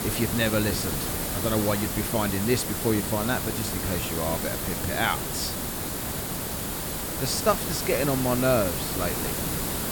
If you've never listened, I don't know why you'd be finding this before you find that, but just in case you are, better pimp it out. The stuff that's getting on my nerves lately.